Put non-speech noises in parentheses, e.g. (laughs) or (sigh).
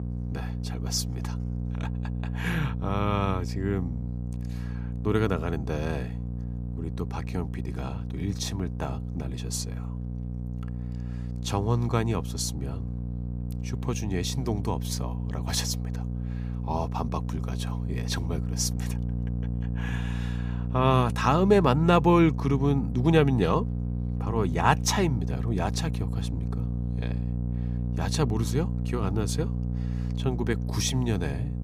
네, 잘 봤습니다. (laughs) 아, 지금 노래가 나가는데 우리 또박혜원 PD가 또 일침을 딱 날리셨어요. 정원관이 없었으면 슈퍼주니어 신동도 없어라고 하셨습니다. 아, 반박 불가죠. 예, 정말 그렇습니다. (laughs) 아, 다음에 만나볼 그룹은 누구냐면요. 바로 야차입니다. 여러분, 야차 기억하십니까? 예. 야차 모르세요? 기억 안 나세요? 1990년에